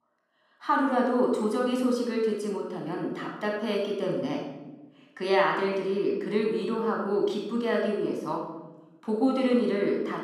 하루라도 조정의 소식을 듣지 못하면 답답해 했기 때문에 그의 아들들이 그를 위로하고 기쁘게 하기 위해서 보고 들은 일을